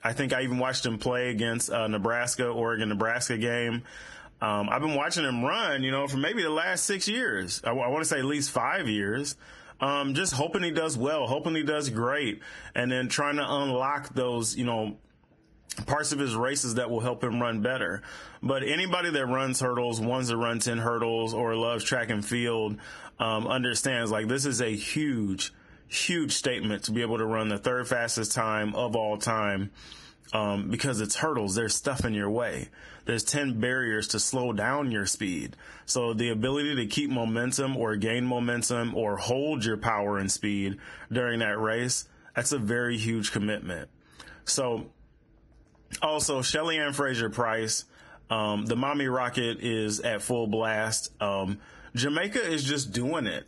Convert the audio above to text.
I think I even watched him play against a Nebraska-Oregon-Nebraska Nebraska game. Um, I've been watching him run, you know, for maybe the last six years. I, w- I want to say at least five years, um, just hoping he does well, hoping he does great, and then trying to unlock those, you know, parts of his races that will help him run better. But anybody that runs hurdles, ones that run 10 hurdles, or loves track and field, um, understands, like, this is a huge, huge statement to be able to run the third fastest time of all time um, because it's hurdles there's stuff in your way there's 10 barriers to slow down your speed so the ability to keep momentum or gain momentum or hold your power and speed during that race that's a very huge commitment so also shelly ann frazier price um, the mommy rocket is at full blast um, jamaica is just doing it